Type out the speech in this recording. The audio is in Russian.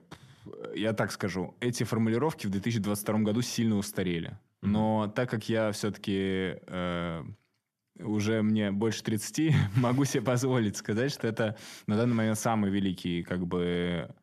я так скажу, эти формулировки в 2022 году сильно устарели. Но mm-hmm. так как я все-таки... Э, уже мне больше 30, могу себе позволить сказать, что это на данный момент самый великий как бы